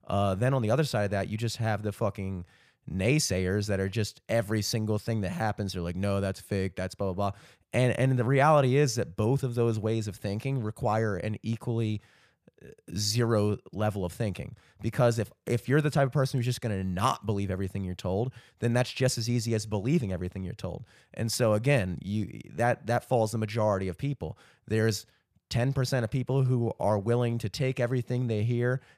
uh, then on the other side of that you just have the fucking naysayers that are just every single thing that happens they're like no that's fake that's blah blah blah and and the reality is that both of those ways of thinking require an equally zero level of thinking because if if you're the type of person who's just gonna not believe everything you're told, then that's just as easy as believing everything you're told. And so again you that that falls the majority of people. There's 10 percent of people who are willing to take everything they hear